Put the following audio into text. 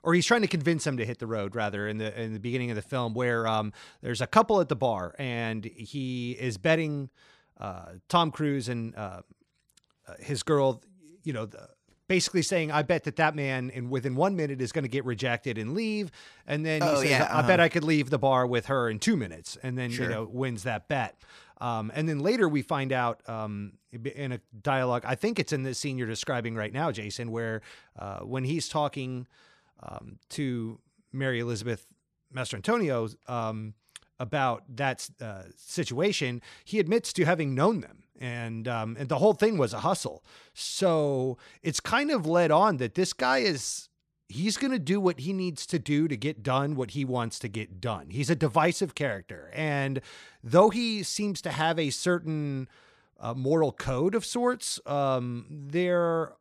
or he's trying to convince them to hit the road rather in the in the beginning of the film, where um, there's a couple at the bar and he is betting uh, Tom Cruise and uh, his girl, you know, the, basically saying I bet that that man in within one minute is going to get rejected and leave, and then oh, he says, yeah, uh-huh. I bet I could leave the bar with her in two minutes, and then sure. you know wins that bet. Um, and then later we find out um, in a dialogue. I think it's in the scene you're describing right now, Jason, where uh, when he's talking um, to Mary Elizabeth, Master Antonio um, about that uh, situation, he admits to having known them, and um, and the whole thing was a hustle. So it's kind of led on that this guy is. He's gonna do what he needs to do to get done what he wants to get done. He's a divisive character, and though he seems to have a certain uh, moral code of sorts, um, there